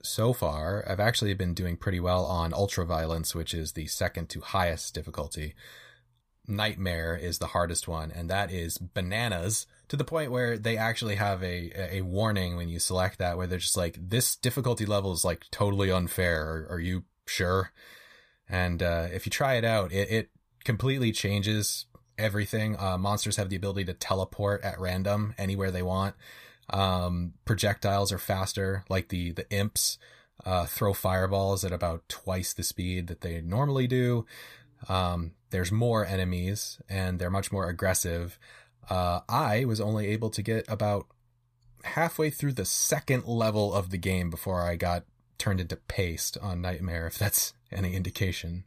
so far i've actually been doing pretty well on ultra violence which is the second to highest difficulty nightmare is the hardest one. And that is bananas to the point where they actually have a, a warning when you select that, where they're just like, this difficulty level is like totally unfair. Are, are you sure? And, uh, if you try it out, it, it completely changes everything. Uh, monsters have the ability to teleport at random anywhere they want. Um, projectiles are faster. Like the, the imps, uh, throw fireballs at about twice the speed that they normally do. Um, there's more enemies and they're much more aggressive. Uh, I was only able to get about halfway through the second level of the game before I got turned into paste on nightmare. If that's any indication,